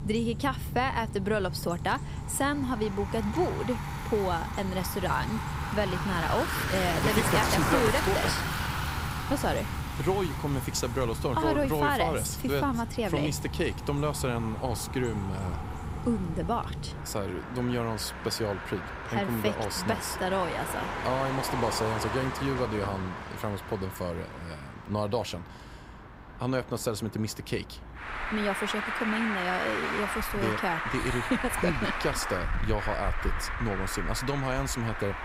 dricker kaffe, efter bröllopstårta. Sen har vi bokat bord på en restaurang väldigt nära oss. Eh, Jag där fick vi ska faktiskt äta bröllopstårtan. Vad sa du? Roy kommer fixa bröllopstårta. Ah, Roy, Roy, Roy Fares. Från Mr Cake. De löser en asgrum... Eh... Underbart. Så här, de gör en specialpryl. Perfekt, bästa roj alltså. Ja, jag måste bara säga en sak. Jag intervjuade ju han i Framgångspodden för eh, några dagar sedan. Han har öppnat ett som heter Mr Cake. Men jag försöker komma in där, jag, jag får stå det, i kö. Det är det sjukaste jag har ätit någonsin. Alltså, de har en som heter